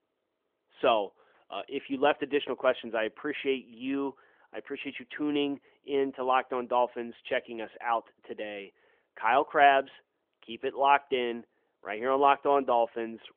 So uh, if you left additional questions, I appreciate you. I appreciate you tuning in to Locked On Dolphins, checking us out today. Kyle Krabs, keep it locked in right here on Locked On Dolphins.